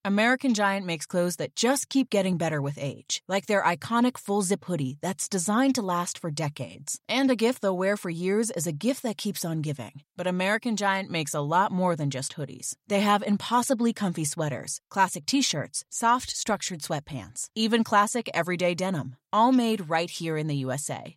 American Giant makes clothes that just keep getting better with age, like their iconic full zip hoodie that's designed to last for decades. And a gift they'll wear for years is a gift that keeps on giving. But American Giant makes a lot more than just hoodies. They have impossibly comfy sweaters, classic t shirts, soft, structured sweatpants, even classic everyday denim, all made right here in the USA,